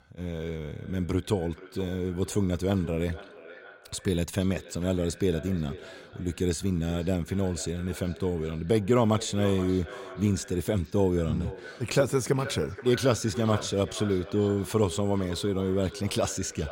6-0, men brutalt vi var tvungna att ändra det. Spela ett 5-1 som vi aldrig hade spelat innan. Och lyckades vinna den finalserien i femte avgörande. Bägge de matcherna är ju vinster i femte avgörande. Mm. Det är klassiska matcher. Det är klassiska matcher, absolut. Och för oss som var med så är de ju verkligen klassiska.